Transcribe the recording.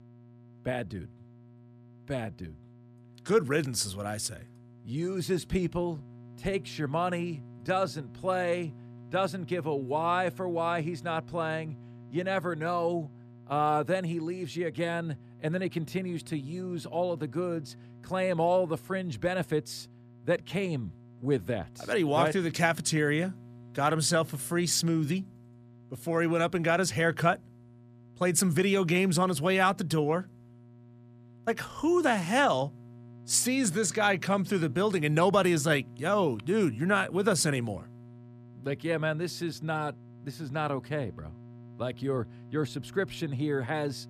Bad dude. Bad dude. Good riddance is what I say. Uses people, takes your money, doesn't play, doesn't give a why for why he's not playing you never know uh, then he leaves you again and then he continues to use all of the goods claim all the fringe benefits that came with that i bet he walked right? through the cafeteria got himself a free smoothie before he went up and got his hair cut played some video games on his way out the door like who the hell sees this guy come through the building and nobody is like yo dude you're not with us anymore like yeah man this is not this is not okay bro like your your subscription here has